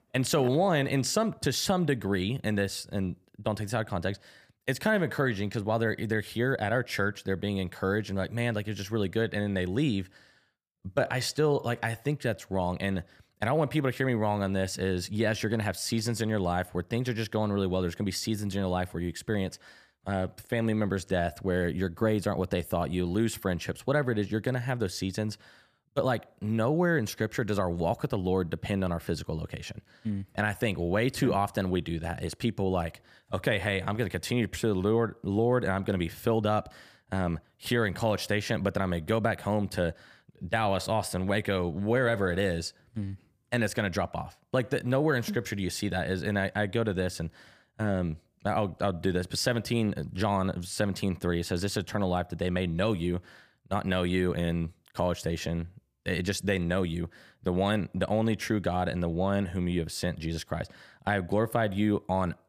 and so yeah. one in some, to some degree in this and don't take this out of context it's kind of encouraging because while they're they here at our church, they're being encouraged and like man, like it's just really good. And then they leave, but I still like I think that's wrong. And and I don't want people to hear me wrong on this: is yes, you're going to have seasons in your life where things are just going really well. There's going to be seasons in your life where you experience a family members' death, where your grades aren't what they thought, you lose friendships, whatever it is. You're going to have those seasons. But like nowhere in scripture does our walk with the Lord depend on our physical location. Mm. And I think way too yeah. often we do that is people like, okay, hey, I'm gonna continue to pursue the Lord Lord and I'm gonna be filled up um, here in college station, but then I may go back home to Dallas, Austin, Waco, wherever it is, mm. and it's gonna drop off. Like the, nowhere in scripture do you see that is and I, I go to this and um, I'll, I'll do this, but seventeen John seventeen three it says this is eternal life that they may know you, not know you in college station. It just—they know you, the one, the only true God, and the one whom you have sent, Jesus Christ. I have glorified you on